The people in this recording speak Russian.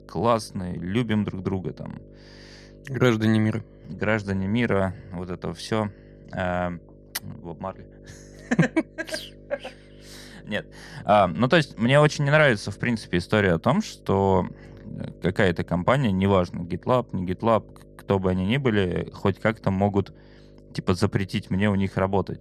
классные, любим друг друга там. Граждане мира. Граждане мира, вот это все. А, вот Марли. Нет, ну то есть мне очень не нравится в принципе история о том, что какая-то компания, неважно GitLab, не GitLab, кто бы они ни были, хоть как-то могут типа запретить мне у них